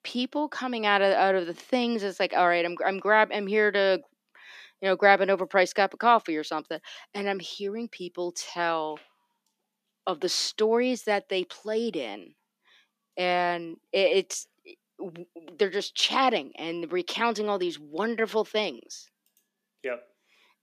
people coming out of out of the things, it's like all right, I'm I'm grab I'm here to, you know, grab an overpriced cup of coffee or something, and I'm hearing people tell of the stories that they played in, and it, it's. They're just chatting and recounting all these wonderful things. Yep.